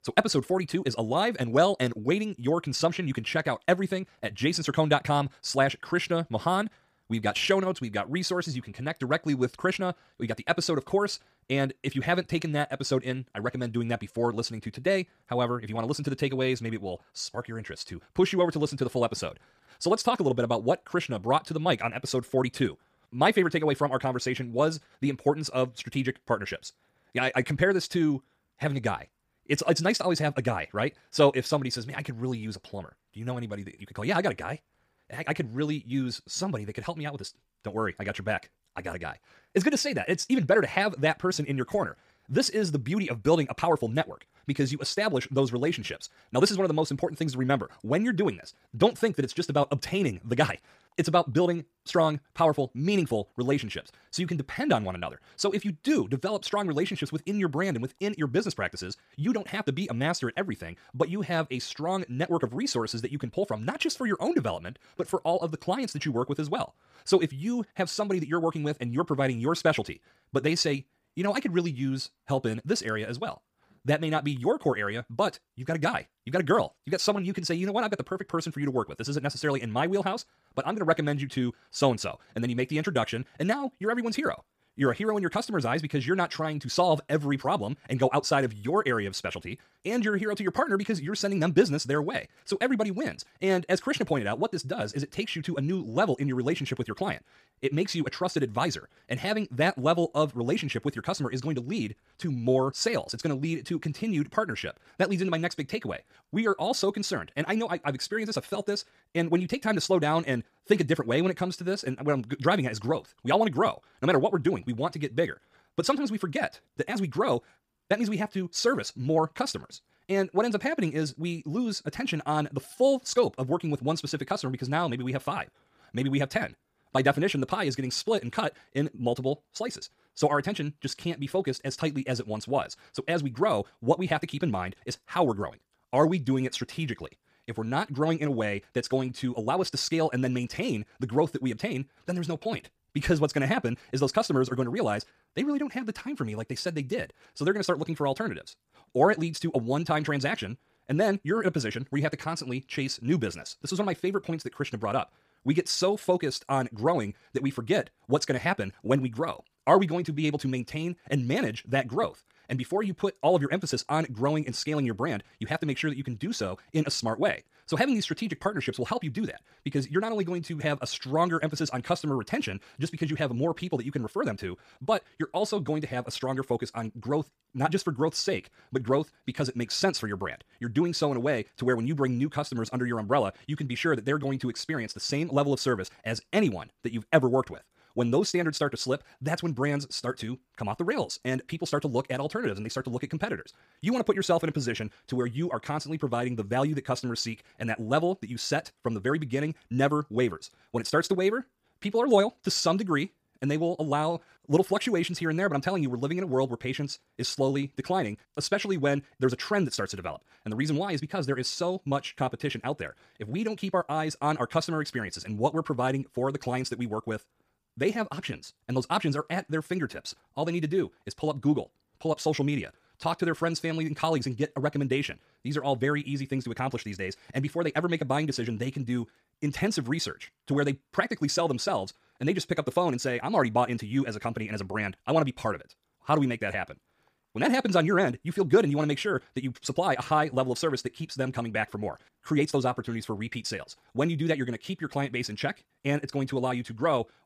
So episode 42 is alive and well and waiting your consumption. You can check out everything at jasoncircone.com slash Krishna Mohan. We've got show notes, we've got resources, you can connect directly with Krishna. We've got the episode, of course. And if you haven't taken that episode in, I recommend doing that before listening to today. However, if you want to listen to the takeaways, maybe it will spark your interest to push you over to listen to the full episode. So let's talk a little bit about what Krishna brought to the mic on episode 42. My favorite takeaway from our conversation was. The importance of strategic partnerships. Yeah, I, I compare this to having a guy. It's it's nice to always have a guy, right? So if somebody says, "Man, I could really use a plumber. Do you know anybody that you could call?" Yeah, I got a guy. I, I could really use somebody that could help me out with this. Don't worry, I got your back. I got a guy. It's good to say that. It's even better to have that person in your corner. This is the beauty of building a powerful network because you establish those relationships. Now, this is one of the most important things to remember. When you're doing this, don't think that it's just about obtaining the guy. It's about building strong, powerful, meaningful relationships so you can depend on one another. So, if you do develop strong relationships within your brand and within your business practices, you don't have to be a master at everything, but you have a strong network of resources that you can pull from, not just for your own development, but for all of the clients that you work with as well. So if you have somebody that you're working with and you're providing your specialty, but they say, you know, I could really use help in this area as well, that may not be your core area, but you've got a guy, you've got a girl. You've got someone you can say, you know what, I've got the perfect person for you to work with. This isn't necessarily in my wheelhouse, but I'm going to recommend you to so and so. And then you make the introduction, and now you're everyone's hero. You're a hero in your customer's eyes because you're not trying to solve every problem and go outside of your area of specialty. And you're a hero to your partner because you're sending them business their way. So everybody wins. And as Krishna pointed out, what this does is it takes you to a new level in your relationship with your client. It makes you a trusted advisor. And having that level of relationship with your customer is going to lead to more sales. It's going to lead to continued partnership. That leads into my next big takeaway. We are all so concerned. And I know I, I've experienced this, I've felt this. And when you take time to slow down and Think a different way when it comes to this. And what I'm driving at is growth. We all want to grow. No matter what we're doing, we want to get bigger. But sometimes we forget that as we grow, that means we have to service more customers. And what ends up happening is we lose attention on the full scope of working with one specific customer because now maybe we have five, maybe we have 10. By definition, the pie is getting split and cut. In multiple slices. So our attention just can't be focused as tightly as it once was. So as we grow, what we have to keep in mind is how we're growing. Are we doing it strategically? If we're not growing in a way that's going to allow us to scale and then maintain the growth that we obtain, then there's no point. Because what's gonna happen is those customers are gonna realize they really don't have the time for me like they said they did so they're going to start looking for alternatives or it leads to a one-time transaction and then you're in a position where you have to constantly chase new business this was one of my favorite points that krishna brought up we get so focused on growing that we forget what's going to happen when we grow are we going to be able to maintain and manage that growth and before you put all of your emphasis on growing and scaling your brand you have to make sure that you can do so in a smart way. So, having these strategic partnerships will help you do that because you're not only going to have a stronger emphasis on customer retention just because you have more people that you can refer them to, but you're also going to have a stronger focus on growth, not just for growth's sake, but growth because it makes sense for your brand you're doing so in a way to where when you bring new customers under your umbrella, you can be sure that they're going to experience the same level of service as anyone that you've ever worked with. When those standards start to slip, that's when brands start to come off the rails and people start to look at alternatives and they start to look at competitors. You want to put yourself in a position to where you are constantly providing the value that customers seek and that level that you set from the very beginning, never wavers. When it starts to waver, people are loyal to some degree and they will allow little fluctuations here and there. But I'm telling you, we're living in a world where patience is slowly declining, especially when there's a trend that starts to develop. And the reason why is because there is so much competition out there. If we don't keep our eyes on our customer experiences and what we're providing for the clients that we work with, they have options, and those options are at their fingertips. All they need to do is pull up Google, pull up social media, talk to their friends, family, and colleagues, and get a recommendation. These are all very easy things to accomplish these days. And before they ever make a buying decision, they can do intensive research to where they practically sell themselves and they just pick up the phone and say, I'm already bought into you as a company and as a brand. I want to be part of it how do we make that happen when that happens on your end you feel good and you want to make sure that you supply a high level of service that keeps them coming back for more creates those opportunities for repeat sales when you do that you're going to keep your client base in check and it's going to allow you to grow